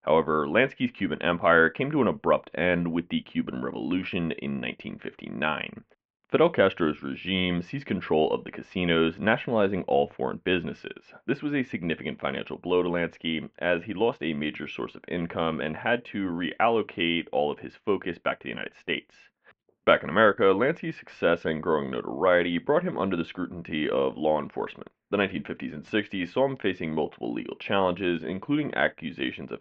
However, Lansky's Cuban empire came to an abrupt end with the Cuban Revolution in 1959. Fidel Castro's regime seized control of the casinos, nationalizing all foreign businesses. This was a significant financial blow to Lansky, as he lost a major source of income and had to reallocate all of his focus back to the United States. Back in America, Lansky's success and growing notoriety brought him under the scrutiny of law enforcement. The 1950s and 60s saw him facing multiple legal challenges, including accusations